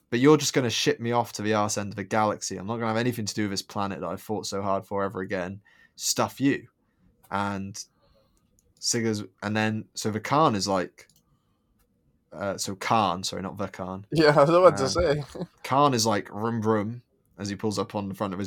"But you're just going to ship me off to the arse end of the galaxy. I'm not going to have anything to do with this planet that I fought so hard for ever again. Stuff you." And Sigismund. and then so the Khan is like. Uh, so Khan, sorry, not verkan Yeah, I don't what um, to say. Khan is like rum, rum, as he pulls up on the front of